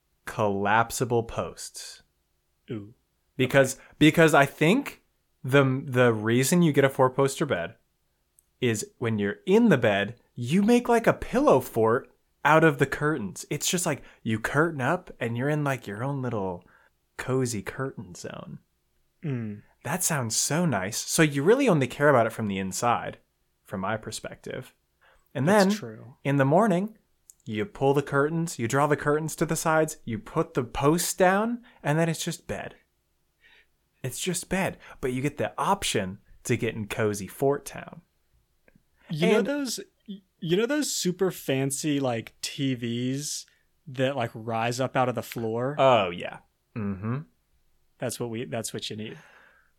Collapsible posts. Ooh. Because okay. because I think the, the reason you get a four poster bed. Is when you're in the bed, you make like a pillow fort out of the curtains. It's just like you curtain up and you're in like your own little cozy curtain zone. Mm. That sounds so nice. So you really only care about it from the inside, from my perspective. And That's then true. in the morning, you pull the curtains, you draw the curtains to the sides, you put the posts down, and then it's just bed. It's just bed, but you get the option to get in cozy Fort Town. You know those you know those super fancy like TVs that like rise up out of the floor oh yeah mm-hmm that's what we that's what you need